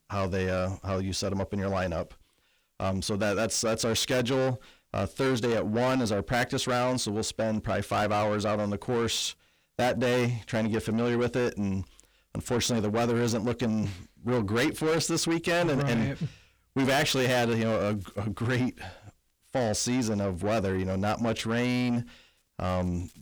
how they uh, how you set them up in your lineup um, so that that's that's our schedule uh, thursday at 1 is our practice round so we'll spend probably five hours out on the course that day trying to get familiar with it and unfortunately the weather isn't looking real great for us this weekend and, right. and We've actually had you know a, a great fall season of weather, you know not much rain, um,